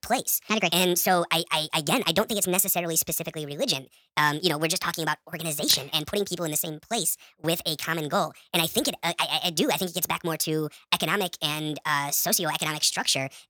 place. I'd agree. And so, I, I again, I don't think it's necessarily specifically religion. Um, you know we're just talking about organization and putting people in the same place with a common goal and i think it uh, I, I do i think it gets back more to economic and uh socioeconomic structure